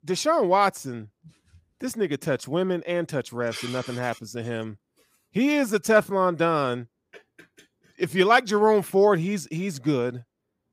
Deshaun Watson. This nigga touch women and touch refs and nothing happens to him. He is a Teflon Don. If you like Jerome Ford, he's he's good.